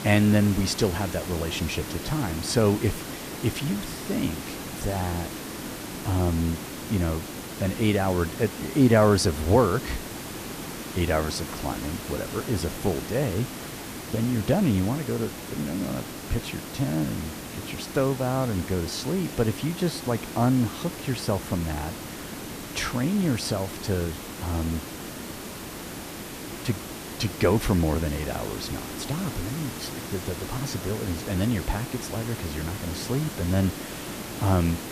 and then we still have that relationship to time. So if if you think that um you know an 8-hour eight, 8 hours of work, 8 hours of climbing, whatever is a full day, then you're done and you want to go to you know you want to pitch your tent and get your stove out and go to sleep, but if you just like unhook yourself from that, train yourself to um to go for more than eight hours nonstop, and then it's like the the, the possibilities, and then your pack gets lighter because you're not going to sleep. And then um,